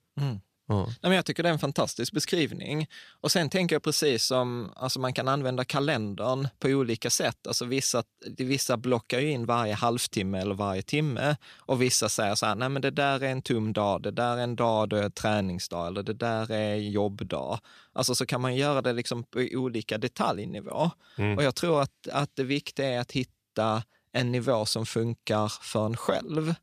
Oh. Jag tycker det är en fantastisk beskrivning. Och sen tänker jag precis som, alltså man kan använda kalendern på olika sätt. Alltså vissa, vissa blockar ju in varje halvtimme eller varje timme. Och vissa säger så här, nej men det där är en tom dag, det där är en dag då är träningsdag, eller det där är jobbdag. Alltså så kan man göra det liksom på olika detaljnivå. Mm. Och jag tror att, att det viktiga är att hitta en nivå som funkar för en själv.